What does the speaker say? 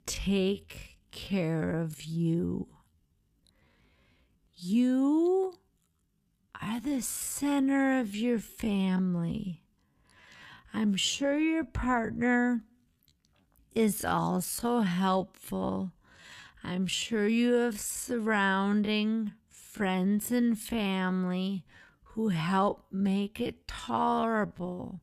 take care of you. You are the center of your family. I'm sure your partner is also helpful. I'm sure you have surrounding friends and family who help make it tolerable.